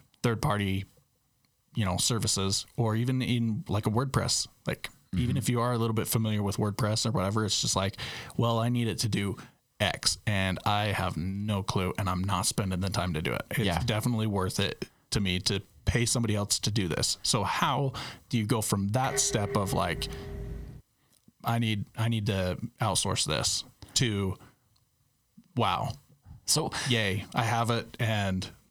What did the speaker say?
third-party you know services or even in like a wordpress like mm-hmm. even if you are a little bit familiar with wordpress or whatever it's just like well i need it to do x and i have no clue and i'm not spending the time to do it it's yeah. definitely worth it to me to pay somebody else to do this so how do you go from that step of like i need i need to outsource this to wow so yay i have it and